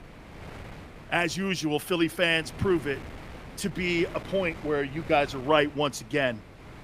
As usual, Philly fans prove it to be a point where you guys are right once again.